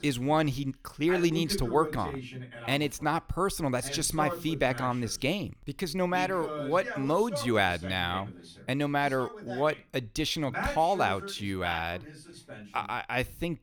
is one he clearly needs to work on. And it's not personal. That's just my feedback on this game. Because no matter what modes you add now, and no matter what additional callouts you add, I, I think